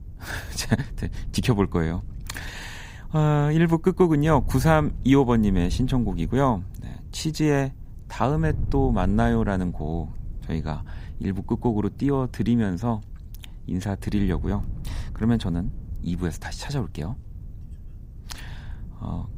지켜볼 네, 거예요. 어~ 일부 끝곡은요. 9325번 님의 신청곡이고요. 네, 치즈의 다음에 또 만나요라는 곡. 저희가 일부 끝곡으로 띄워 드리면서 인사 드리려고요. 그러면 저는 2부에서 다시 찾아올게요. 어,